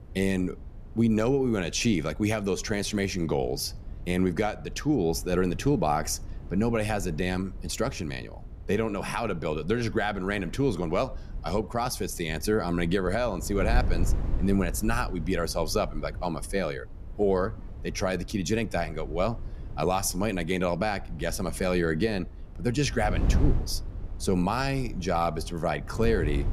And we know what we want to achieve. Like we have those transformation goals, and we've got the tools that are in the toolbox. But nobody has a damn instruction manual. They don't know how to build it. They're just grabbing random tools, going, "Well, I hope CrossFit's the answer. I'm going to give her hell and see what happens." And then when it's not, we beat ourselves up and be like, oh, "I'm a failure." Or they try the ketogenic diet and go, well, I lost some weight and I gained it all back. Guess I'm a failure again. But they're just grabbing tools. So my job is to provide clarity